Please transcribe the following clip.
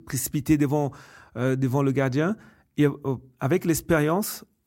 précipiter devant euh, devant le gardien et euh, avec l'expérience